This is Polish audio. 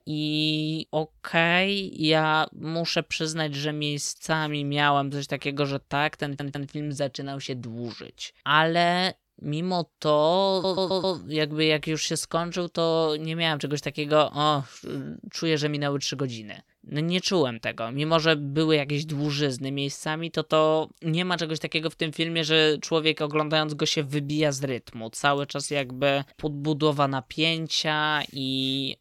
I okej, okay, ja muszę przyznać, że miejscami miałem coś takiego, że tak, ten film zaczynał się dłużyć. Ale mimo to, jakby jak już się skończył, to nie miałem czegoś takiego, o, czuję, że minęły trzy godziny. No nie czułem tego, mimo że były jakieś dłużyzny miejscami, to to nie ma czegoś takiego w tym filmie, że człowiek oglądając go się wybija z rytmu, cały czas jakby podbudowa napięcia i